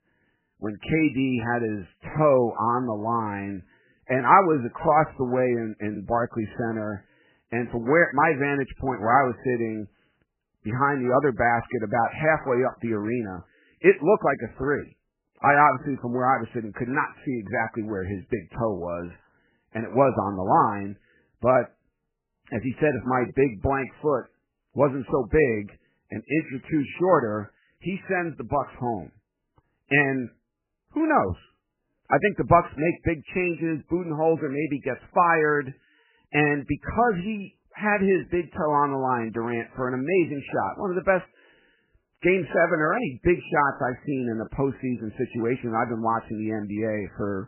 when KD had his toe on the line, and I was across the way in, in Barkley Center, and from where my vantage point where I was sitting behind the other basket about halfway up the arena it looked like a three i obviously from where i was sitting could not see exactly where his big toe was and it was on the line but as he said if my big blank foot wasn't so big an inch or two shorter he sends the bucks home and who knows i think the bucks make big changes budenholzer maybe gets fired and because he had his big toe on the line durant for an amazing shot one of the best game seven or any big shots i've seen in a postseason situation i've been watching the nba for